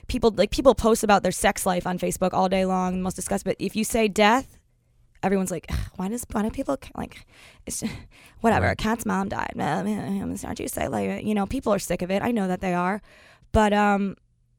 people like people post about their sex life on Facebook all day long, most discussed. But if you say death, everyone's like, why does why do people like? It's just, whatever. A right. Cat's mom died. Nah, man, it's not you say like you know people are sick of it. I know that they are, but um